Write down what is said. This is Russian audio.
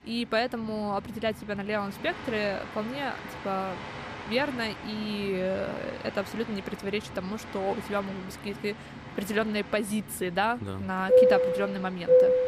и поэтому определять себя на левом спектре вполне, типа, верно, и это абсолютно не противоречит тому, что у тебя могут быть какие-то определенные позиции, да, да. на какие-то определенные моменты.